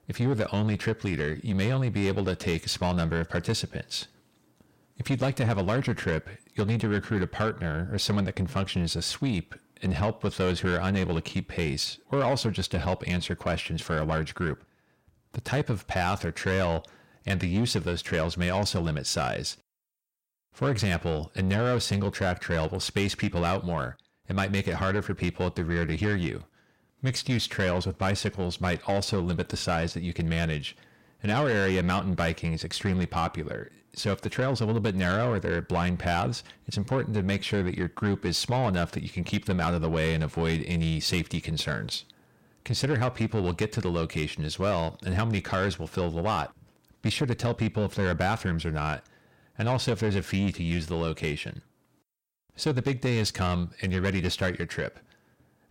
If you are the only trip leader, you may only be able to take a small number of participants. If you'd like to have a larger trip, you'll need to recruit a partner or someone that can function as a sweep and help with those who are unable to keep pace or also just to help answer questions for a large group the type of path or trail and the use of those trails may also limit size for example a narrow single track trail will space people out more it might make it harder for people at the rear to hear you mixed use trails with bicycles might also limit the size that you can manage in our area mountain biking is extremely popular so, if the trail is a little bit narrow or there are blind paths, it's important to make sure that your group is small enough that you can keep them out of the way and avoid any safety concerns. Consider how people will get to the location as well and how many cars will fill the lot. Be sure to tell people if there are bathrooms or not and also if there's a fee to use the location. So, the big day has come and you're ready to start your trip.